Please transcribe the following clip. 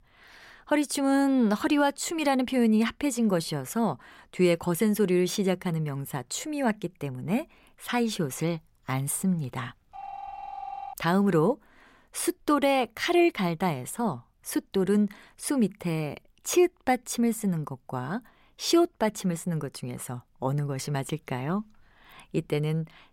허리춤은 허리와 춤이라는 표현이 합해진 것이어서 뒤에 거센 소리를 시작하는 명사 춤이 왔기 때문에 사이숏을 안 씁니다. 다음으로 숫돌에 칼을 갈다 해서 숫돌은 수 밑에 치읓받침을 쓰는 것과 시옷받침을 쓰는 것 중에서 어느 것이 맞을까요? 이때는